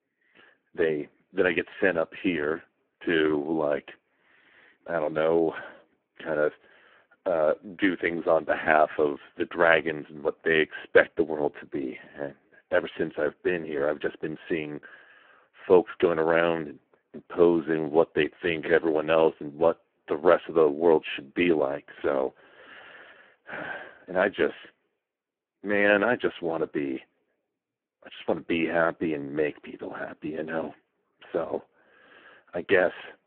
they then i get sent up here to like i don't know kind of uh, do things on behalf of the dragons and what they expect the world to be. And ever since I've been here, I've just been seeing folks going around and imposing what they think everyone else and what the rest of the world should be like. So, and I just, man, I just want to be, I just want to be happy and make people happy, you know? So, I guess